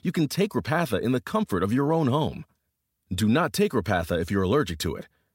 you can take Repatha in the comfort of your own home. Do not take Repatha if you're allergic to it.